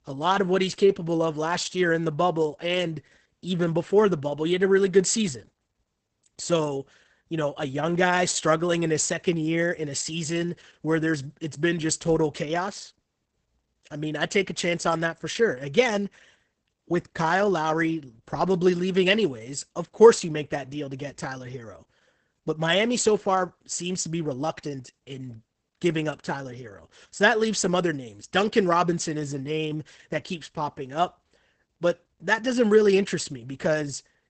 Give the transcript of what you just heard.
a lot of what he's capable of last year in the bubble. And even before the bubble you had a really good season so you know a young guy struggling in his second year in a season where there's it's been just total chaos i mean i take a chance on that for sure again with kyle lowry probably leaving anyways of course you make that deal to get tyler hero but miami so far seems to be reluctant in giving up tyler hero so that leaves some other names duncan robinson is a name that keeps popping up but that doesn't really interest me because